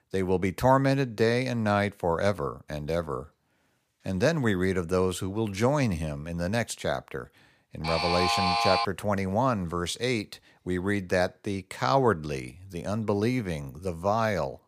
They will be tormented day and night forever and ever. And then we read of those who will join him in the next chapter. In Revelation chapter 21, verse 8, we read that the cowardly, the unbelieving, the vile,